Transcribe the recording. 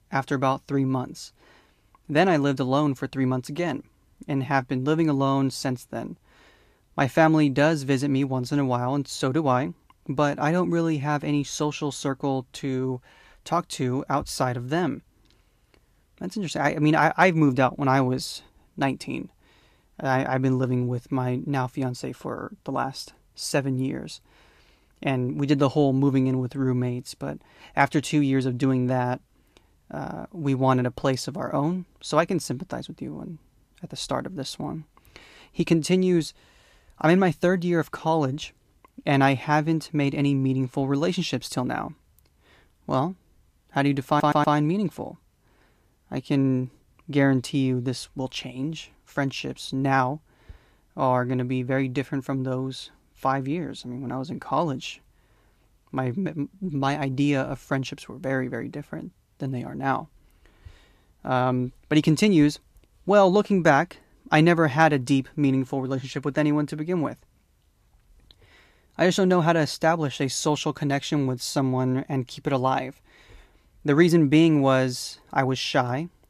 after about three months. Then I lived alone for three months again and have been living alone since then. My family does visit me once in a while, and so do I, but I don't really have any social circle to talk to outside of them. That's interesting. I, I mean, I, I've moved out when I was 19. I, i've been living with my now fiance for the last seven years and we did the whole moving in with roommates but after two years of doing that uh, we wanted a place of our own so i can sympathize with you when, at the start of this one he continues i'm in my third year of college and i haven't made any meaningful relationships till now well how do you define meaningful i can guarantee you this will change Friendships now are going to be very different from those five years. I mean, when I was in college, my my idea of friendships were very, very different than they are now. Um, but he continues, "Well, looking back, I never had a deep, meaningful relationship with anyone to begin with. I just don't know how to establish a social connection with someone and keep it alive. The reason being was I was shy,